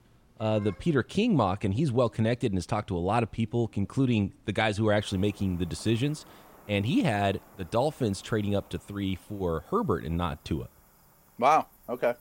the Peter King mock, and he's well connected and has talked to a lot of people, including the guys who are actually making the decisions. And he had the Dolphins trading up to three for Herbert and not Tua. Wow. Okay.